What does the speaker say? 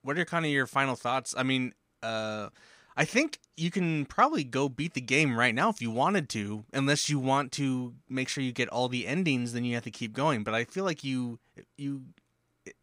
what are kind of your final thoughts? I mean, uh, I think you can probably go beat the game right now if you wanted to, unless you want to make sure you get all the endings. Then you have to keep going. But I feel like you, you.